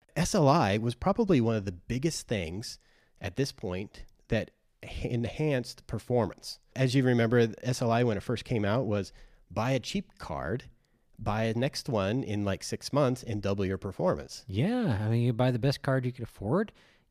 SLI was probably one of the biggest things at this point that enhanced performance. As you remember, SLI when it first came out was buy a cheap card, buy a next one in like six months, and double your performance. Yeah. I mean, you buy the best card you can afford.